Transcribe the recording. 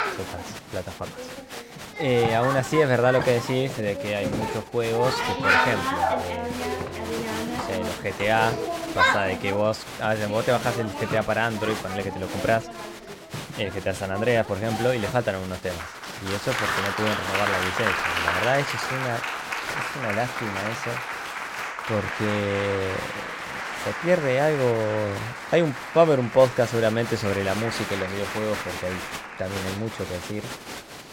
las otras plataformas eh, aún así es verdad lo que decís de que hay muchos juegos que por ejemplo eh, no sé los gta Pasa de que vos, a veces vos te bajas el GTA para Android, ponerle que te lo compras, el GTA San Andreas, por ejemplo, y le faltan algunos temas. Y eso es porque no pudieron renovar la licencia. Y la verdad, eso es una, es una lástima, eso, porque se pierde algo. Hay un, va a haber un podcast, seguramente, sobre la música y los videojuegos, porque ahí también hay mucho que decir.